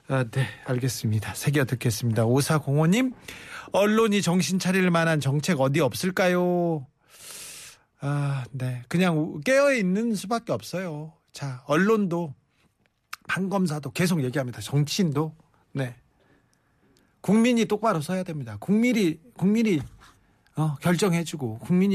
아, 네, 알겠습니다. 새겨 듣겠습니다. 오사공호님, 언론이 정신 차릴 만한 정책 어디 없을까요? 아, 네. 그냥 깨어있는 수밖에 없어요. 자, 언론도, 판검사도 계속 얘기합니다. 정치인도, 네. 국민이 똑바로 서야 됩니다. 국민이, 국민이 어, 결정해주고,